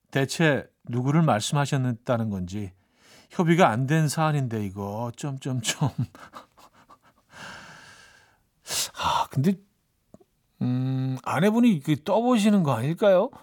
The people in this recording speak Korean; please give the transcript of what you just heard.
대체 누구를 말씀하셨다는 건지 협의가 안된 사안인데 이거 점점점. 아 근데 음 아내분이 떠보시는 거 아닐까요?